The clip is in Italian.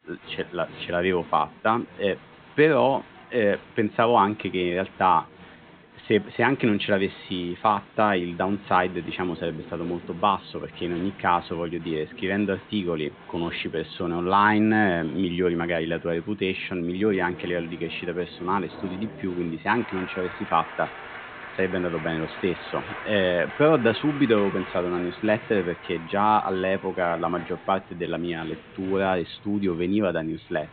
ce, la, ce l'avevo fatta. Eh, però eh, pensavo anche che in realtà se, se anche non ce l'avessi fatta, il downside, diciamo, sarebbe stato molto basso, perché in ogni caso, voglio dire, scrivendo articoli, conosci persone online, eh, migliori magari la tua reputation, migliori anche il livello di crescita personale, studi di più, quindi se anche non ce l'avessi fatta, sarebbe andato bene lo stesso eh, però da subito avevo pensato a una newsletter perché già all'epoca la maggior parte della mia lettura e studio veniva da